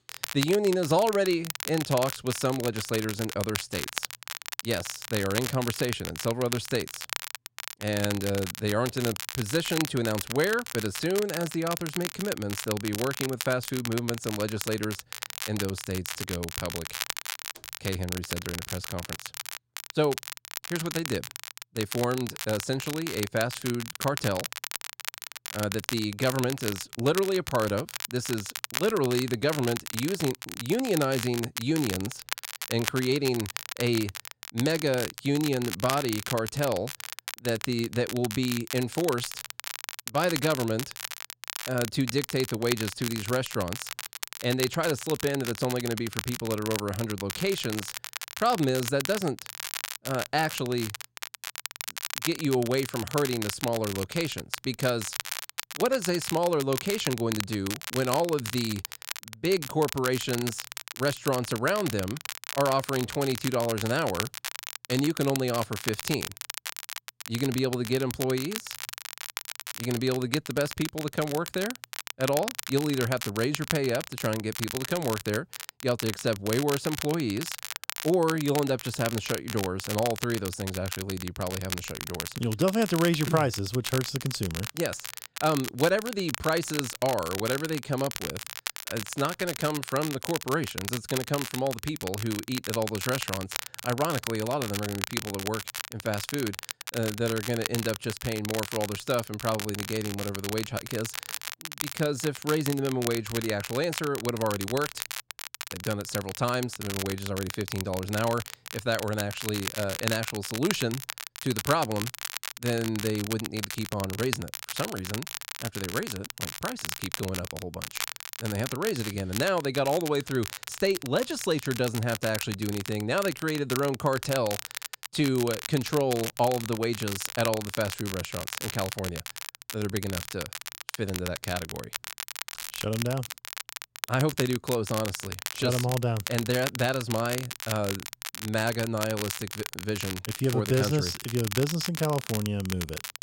The union is already in talks with some legislators in other states. Yes, they are in conversation in several other states. And uh, they aren't in a position to announce where, but as soon as the authors make commitments, they'll be working with fast food movements and legislators in those states to go public. K. Henry said during the press conference. So, here's what they did: they formed essentially a fast food cartel uh, that the government is literally a part of. This is literally the government using unionizing unions and creating a mega union body cartel that the that will be enforced by the government uh, to dictate the wages to these restaurants. And they try to slip in that it's only going to be for people that are over 100 locations. Problem is that doesn't uh, actually get you away from hurting the smaller locations because what is a smaller location going to do when all of the big corporations' restaurants around them are offering twenty-two dollars an hour and you can only offer fifteen? You going to be able to get employees? You are going to be able to get the best people to come work there? At all, you'll either have to raise your pay up to try and get people to come work there, you'll have to accept way worse employees, or you'll end up just having to shut your doors. And all three of those things actually lead to you probably having to shut your doors. You'll definitely have to raise your prices, which hurts the consumer. Yes. Um, whatever the prices are, whatever they come up with, it's not going to come from the corporations, it's going to come from all the people who eat at all those restaurants. Ironically, a lot of them are going to be people that work in fast food uh, that are going to end up just paying more for all their stuff and probably negating whatever the wage hike is. Because if raising the minimum wage were the actual answer, it would have already worked. They've done it several times. The minimum wage is already fifteen dollars an hour. If that were an actually uh, an actual solution to the problem, then they wouldn't need to keep on raising it. For some reason, after they raise it, like prices keep going up a whole bunch, then they have to raise it again. And now they got all the way through. State legislature doesn't have to actually do anything. Now they created their own cartel to uh, control all of the wages at all of the fast food restaurants in California that are big enough to into that category shut them down i hope they do close honestly Just, shut them all down and there that is my uh mega nihilistic vi- vision if you have for a business if you have a business in california move it